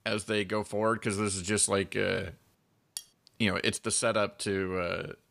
as they go forward cuz this is just like uh you know it's the setup to uh